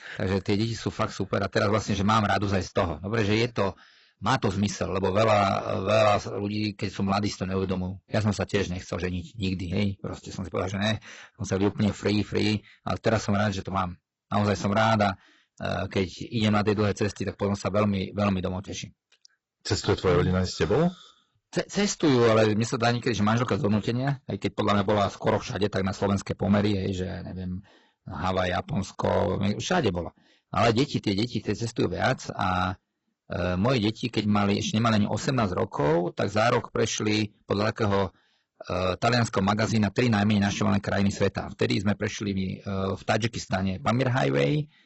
takže tie deti sú fakt super a teraz vlastne, že mám radu aj z toho. Dobre, že je to, má to zmysel, lebo veľa, veľa ľudí, keď sú mladí, si to neuvedomujú. Ja som sa tiež nechcel ženiť nikdy, hej, proste som si povedal, že ne, som sa úplne free, free, ale teraz som rád, že to mám. Naozaj som rád a, uh, keď idem na tie dlhé cesty, tak potom sa veľmi, veľmi domov teším cestuje tvoja rodina aj s tebou? cestujú, ale mne sa dá niekedy, že manželka z aj keď podľa mňa bola skoro všade, tak na slovenské pomery, hej, že neviem, neviem, Hava, Japonsko, všade bolo. Ale deti, tie deti, tie cestujú viac a e, moje deti, keď mali, ešte nemali ani 18 rokov, tak za rok prešli podľa takého e, talianského magazína tri najmenej našťované krajiny sveta. Vtedy sme prešli my, e, v Tajikistane Pamir Highway,